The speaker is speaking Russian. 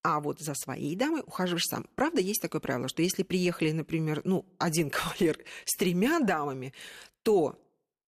а вот за своей дамой ухаживаешь сам. Правда, есть такое правило, что если приехали, например, ну, один кавалер с тремя дамами, то